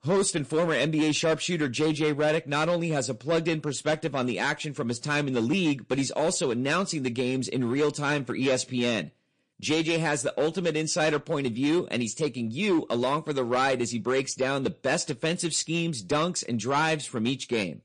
Host and former NBA sharpshooter JJ Reddick not only has a plugged-in perspective on the action from his time in the league, but he's also announcing the games in real time for ESPN. JJ has the ultimate insider point of view, and he's taking you along for the ride as he breaks down the best defensive schemes, dunks, and drives from each game.